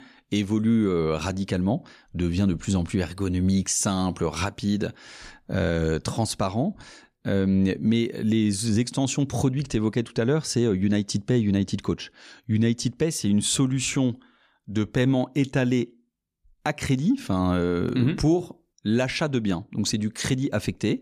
évolue euh, radicalement, devient de plus en plus ergonomique, simple, rapide, euh, transparent. Euh, mais les extensions produits que tu évoquais tout à l'heure, c'est United Pay, United Coach. United Pay, c'est une solution de paiement étalé à crédit, euh, mm-hmm. pour l'achat de biens. Donc, c'est du crédit affecté.